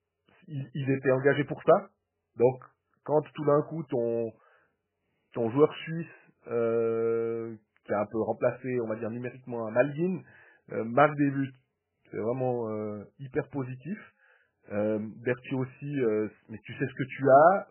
il, il était engagé pour ça, donc quand tout d'un coup, ton. Ton joueur suisse, euh, qui a un peu remplacé, on va dire numériquement, un Malguine, euh, marque des buts, c'est vraiment euh, hyper positif. Euh, Berti aussi, euh, mais tu sais ce que tu as.